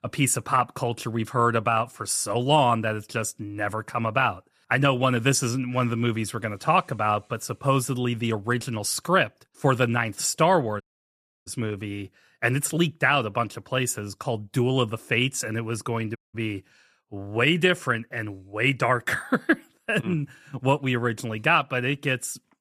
A piece of pop culture we've heard about for so long that it's just never come about. I know one of this isn't one of the movies we're gonna talk about, but supposedly the original script for the ninth Star Wars movie, and it's leaked out a bunch of places, called Duel of the Fates, and it was going to be way different and way darker than mm. what we originally got, but it gets